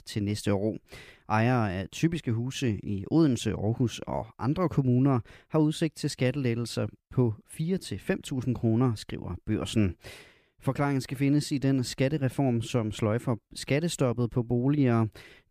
til næste år. Ejere af typiske huse i Odense, Aarhus og andre kommuner har udsigt til skattelettelser på 4 til 5.000 kroner, skriver Børsen. Forklaringen skal findes i den skattereform, som sløjfer skattestoppet på boliger.